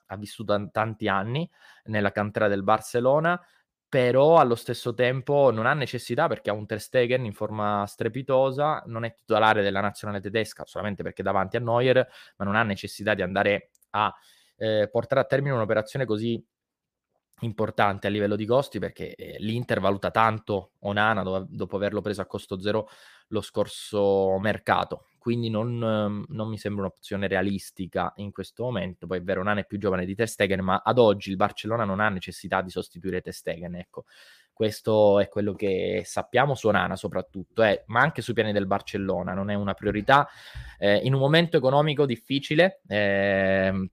ha vissuto tanti anni nella cantera del Barcellona però allo stesso tempo non ha necessità perché ha un Ter Stegen in forma strepitosa, non è titolare della nazionale tedesca solamente perché è davanti a Neuer ma non ha necessità di andare a eh, portare a termine un'operazione così importante a livello di costi perché eh, l'Inter valuta tanto Onana dopo averlo preso a costo zero lo scorso mercato quindi non, non mi sembra un'opzione realistica in questo momento. Poi è vero, Nana è più giovane di Testeghen. Ma ad oggi il Barcellona non ha necessità di sostituire Testeghen. Ecco, questo è quello che sappiamo su Nana, soprattutto, eh, ma anche sui piani del Barcellona: non è una priorità eh, in un momento economico difficile. Eh,